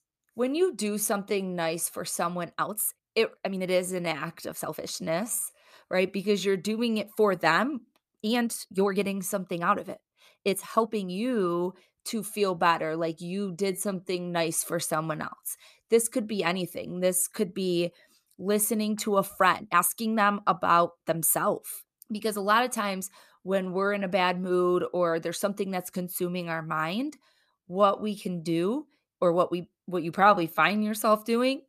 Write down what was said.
when you do something nice for someone else it i mean it is an act of selfishness right because you're doing it for them and you're getting something out of it it's helping you to feel better like you did something nice for someone else. This could be anything. This could be listening to a friend, asking them about themselves. Because a lot of times when we're in a bad mood or there's something that's consuming our mind, what we can do or what we what you probably find yourself doing